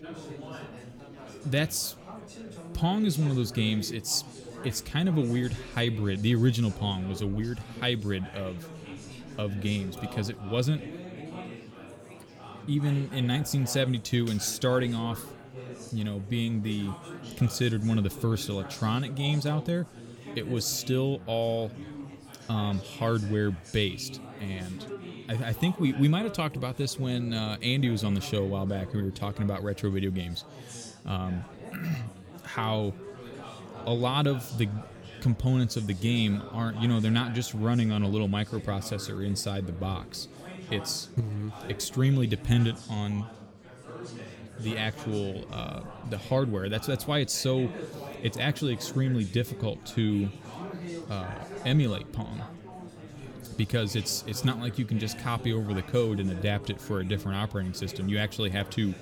Pong is one of those games it's it's kind of a weird hybrid. The original Pong was a weird hybrid of of games because it wasn't even in 1972. And starting off, you know, being the considered one of the first electronic games out there, it was still all um, hardware based. And I, I think we we might have talked about this when uh, Andy was on the show a while back, and we were talking about retro video games, um, how. A lot of the components of the game aren't, you know, they're not just running on a little microprocessor inside the box. It's mm-hmm. extremely dependent on the actual uh, the hardware. That's that's why it's so. It's actually extremely difficult to uh, emulate Pong because it's it's not like you can just copy over the code and adapt it for a different operating system. You actually have to